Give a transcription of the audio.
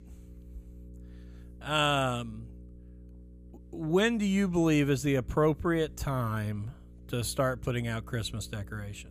um when do you believe is the appropriate time? to start putting out Christmas